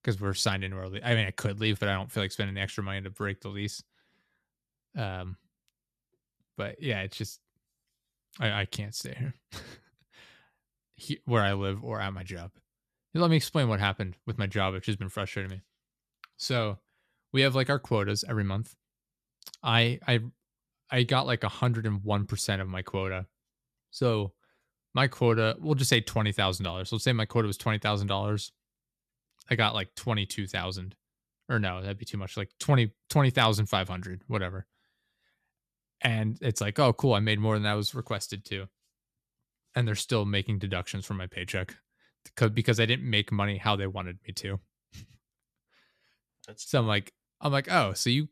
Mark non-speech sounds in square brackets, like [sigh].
we're signed in early. Le- I mean, I could leave, but I don't feel like spending the extra money to break the lease. Um But yeah, it's just I, I can't stay here [laughs] he, where I live or at my job. let me explain what happened with my job, which has been frustrating me. So we have like our quotas every month i I I got like hundred and one percent of my quota. So my quota we'll just say twenty thousand so dollars. let's say my quota was twenty thousand dollars. I got like twenty two thousand or no that'd be too much like twenty twenty thousand five hundred whatever. And it's like, oh, cool. I made more than I was requested to. And they're still making deductions from my paycheck because I didn't make money how they wanted me to. That's- so I'm like, I'm like, oh, so you